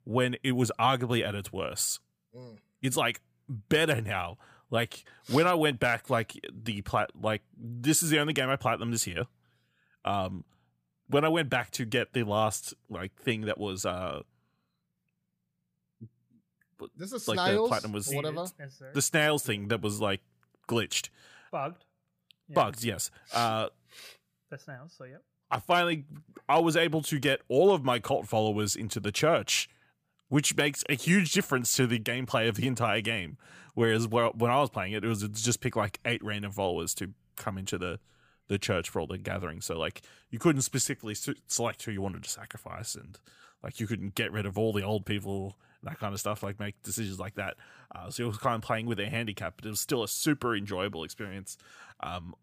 when it was arguably at its worst. Mm. It's like better now. Like when I went back, like the plat, like this is the only game I platinum this year. Um, when I went back to get the last like thing that was, uh, this is like snails? the platinum was whatever. Yes, the snails thing that was like, glitched. Bugged. Yeah. Bugged, yes. Uh, That's now, so yeah. I finally, I was able to get all of my cult followers into the church, which makes a huge difference to the gameplay of the entire game. Whereas when I was playing it, it was just pick like eight random followers to come into the, the church for all the gatherings. So like you couldn't specifically su- select who you wanted to sacrifice and like you couldn't get rid of all the old people. That kind of stuff, like make decisions like that. Uh, so you're kind of playing with their handicap, but it was still a super enjoyable experience. Um,